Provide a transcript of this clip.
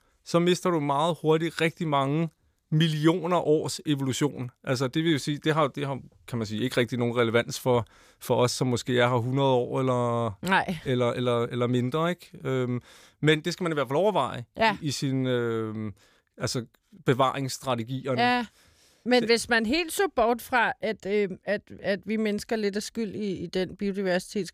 så mister du meget hurtigt rigtig mange millioner års evolution. Altså, det vil jo sige, det har, det har kan man sige, ikke rigtig nogen relevans for for os som måske har 100 år eller, Nej. eller eller eller mindre, ikke? Øhm, men det skal man i hvert fald overveje ja. i, i sin bevaringsstrategier. Øhm, altså ja. Men det. hvis man helt så bort fra at øh, at at vi mennesker lidt er skyld i i den